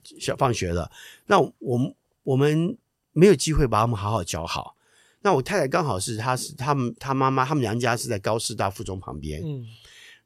小放学了，那我们我们没有机会把他们好好教好。那我太太刚好是，她是他们他妈妈，他们娘家是在高师大附中旁边，嗯。